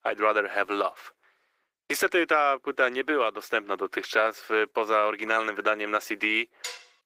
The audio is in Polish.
I'd Rather Have Love. Niestety ta płyta nie była dostępna dotychczas, poza oryginalnym wydaniem na CD,